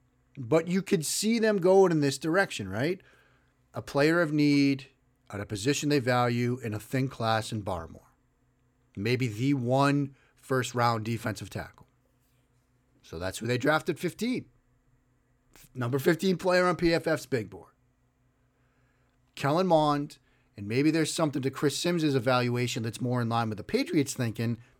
But you could see them going in this direction, right? A player of need at a position they value in a thin class in Barmore. Maybe the one first round defensive tackle. So that's who they drafted 15. F- Number 15 player on PFF's big board. Kellen Mond, and maybe there's something to Chris Sims' evaluation that's more in line with the Patriots thinking